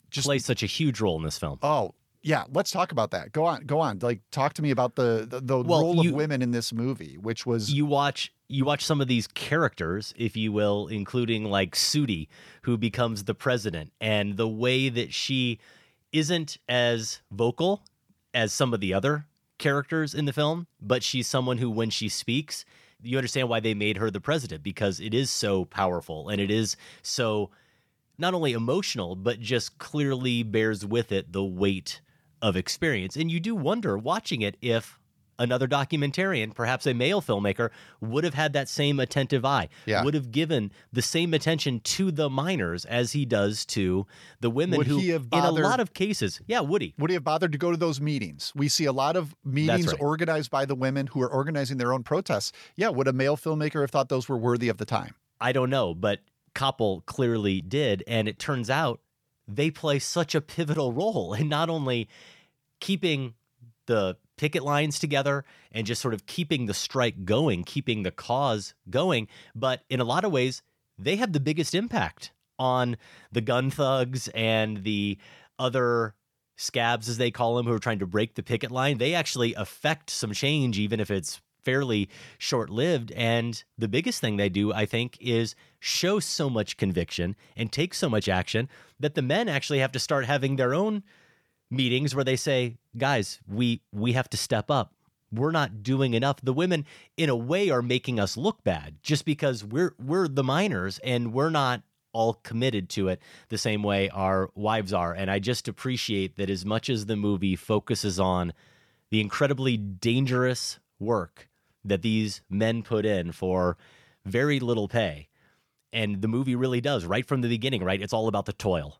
just play such a huge role in this film oh yeah, let's talk about that. Go on go on. Like talk to me about the, the, the well, role you, of women in this movie, which was You watch you watch some of these characters, if you will, including like Sudi who becomes the president and the way that she isn't as vocal as some of the other characters in the film, but she's someone who when she speaks, you understand why they made her the president because it is so powerful and it is so not only emotional but just clearly bears with it the weight of experience and you do wonder watching it if another documentarian perhaps a male filmmaker would have had that same attentive eye yeah. would have given the same attention to the minors as he does to the women would who, he have bothered, in a lot of cases yeah would he would he have bothered to go to those meetings we see a lot of meetings right. organized by the women who are organizing their own protests yeah would a male filmmaker have thought those were worthy of the time i don't know but koppel clearly did and it turns out they play such a pivotal role in not only keeping the picket lines together and just sort of keeping the strike going, keeping the cause going, but in a lot of ways, they have the biggest impact on the gun thugs and the other scabs, as they call them, who are trying to break the picket line. They actually affect some change, even if it's fairly short-lived. And the biggest thing they do, I think, is show so much conviction and take so much action that the men actually have to start having their own meetings where they say, guys, we we have to step up. We're not doing enough. The women, in a way, are making us look bad just because we're we're the minors and we're not all committed to it the same way our wives are. And I just appreciate that as much as the movie focuses on the incredibly dangerous Work that these men put in for very little pay. And the movie really does, right from the beginning, right? It's all about the toil,